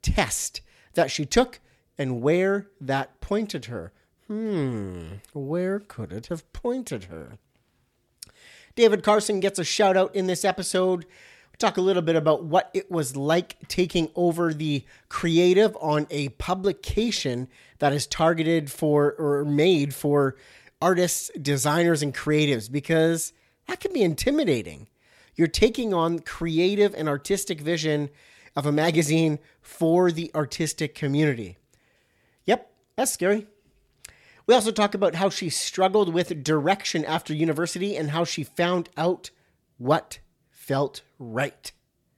test that she took and where that pointed her. Hmm, where could it have pointed her? David Carson gets a shout out in this episode. We talk a little bit about what it was like taking over the creative on a publication that is targeted for or made for. Artists, designers, and creatives, because that can be intimidating. You're taking on creative and artistic vision of a magazine for the artistic community. Yep, that's scary. We also talk about how she struggled with direction after university and how she found out what felt right.